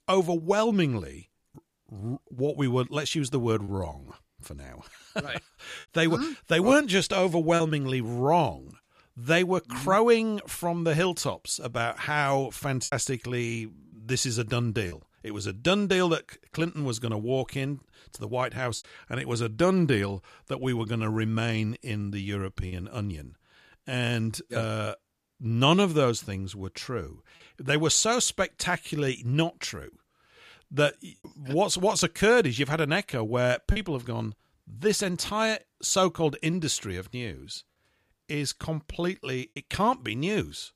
overwhelmingly r- what we would, let's use the word wrong for now. Right. they were, mm-hmm. they weren't just overwhelmingly wrong. They were crowing mm-hmm. from the hilltops about how fantastically this is a done deal. It was a done deal that Clinton was going to walk in to the white house. And it was a done deal that we were going to remain in the European Union, And, yep. uh, none of those things were true. they were so spectacularly not true that what's, what's occurred is you've had an echo where people have gone, this entire so-called industry of news is completely, it can't be news.